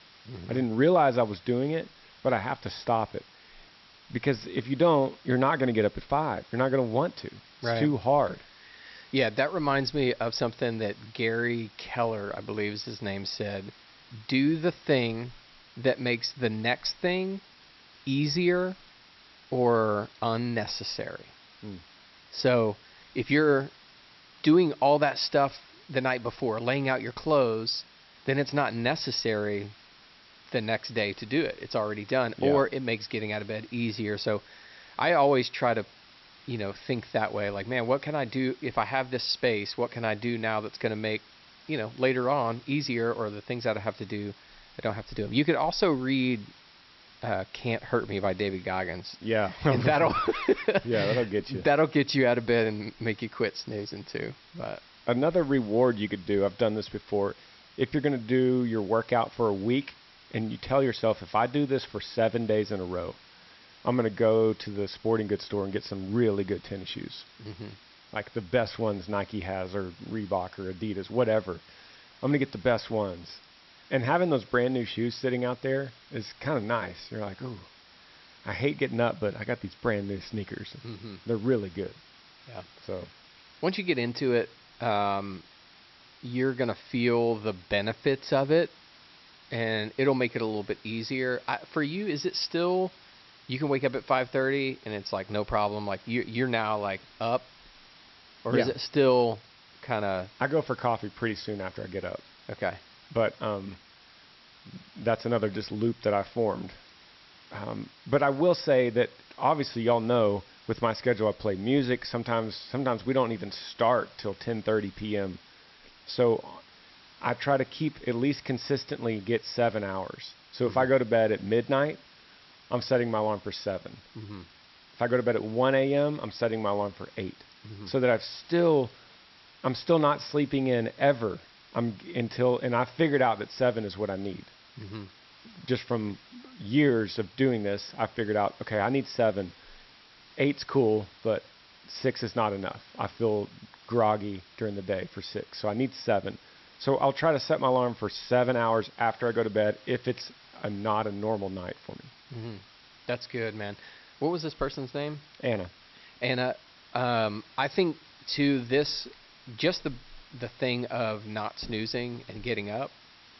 Mm-hmm. I didn't realize I was doing it, but I have to stop it. Because if you don't, you're not going to get up at five. You're not going to want to. It's right. too hard. Yeah, that reminds me of something that Gary Keller, I believe, is his name, said do the thing that makes the next thing easier or unnecessary mm. so if you're doing all that stuff the night before laying out your clothes then it's not necessary the next day to do it it's already done yeah. or it makes getting out of bed easier so i always try to you know think that way like man what can i do if i have this space what can i do now that's going to make you know later on easier or the things that i have to do I don't have to do them. You could also read uh, "Can't Hurt Me" by David Goggins. Yeah, that'll yeah, that'll get you. That'll get you out of bed and make you quit snoozing too. But another reward you could do. I've done this before. If you're going to do your workout for a week, and you tell yourself, "If I do this for seven days in a row, I'm going to go to the sporting goods store and get some really good tennis shoes, mm-hmm. like the best ones Nike has, or Reebok, or Adidas, whatever. I'm going to get the best ones." And having those brand new shoes sitting out there is kind of nice. You're like, oh, I hate getting up, but I got these brand new sneakers. Mm-hmm. They're really good." Yeah. So once you get into it, um, you're gonna feel the benefits of it, and it'll make it a little bit easier I, for you. Is it still? You can wake up at five thirty, and it's like no problem. Like you, you're now like up, or yeah. is it still kind of? I go for coffee pretty soon after I get up. Okay but um, that's another just loop that i formed um, but i will say that obviously y'all know with my schedule i play music sometimes sometimes we don't even start till 10 30 p.m so i try to keep at least consistently get seven hours so mm-hmm. if i go to bed at midnight i'm setting my alarm for seven mm-hmm. if i go to bed at 1 a.m i'm setting my alarm for eight mm-hmm. so that i've still i'm still not sleeping in ever I'm until and I figured out that seven is what I need. Mm-hmm. Just from years of doing this, I figured out okay, I need seven. Eight's cool, but six is not enough. I feel groggy during the day for six, so I need seven. So I'll try to set my alarm for seven hours after I go to bed if it's a not a normal night for me. Mm-hmm. That's good, man. What was this person's name? Anna. Anna. Um, I think to this, just the. The thing of not snoozing and getting up